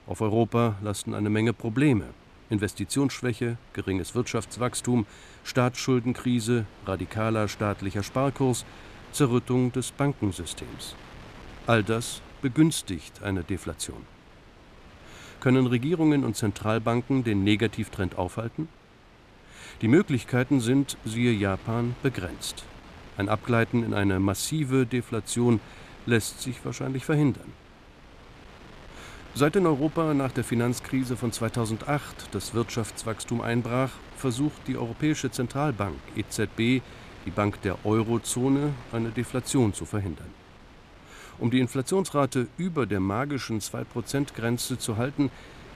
Auf Europa lasten eine Menge Probleme: Investitionsschwäche, geringes Wirtschaftswachstum, Staatsschuldenkrise, radikaler staatlicher Sparkurs, Zerrüttung des Bankensystems. All das begünstigt eine Deflation. Können Regierungen und Zentralbanken den Negativtrend aufhalten? Die Möglichkeiten sind, siehe Japan, begrenzt. Ein Abgleiten in eine massive Deflation lässt sich wahrscheinlich verhindern. Seit in Europa nach der Finanzkrise von 2008 das Wirtschaftswachstum einbrach, versucht die Europäische Zentralbank, EZB, die Bank der Eurozone, eine Deflation zu verhindern. Um die Inflationsrate über der magischen 2%-Grenze zu halten,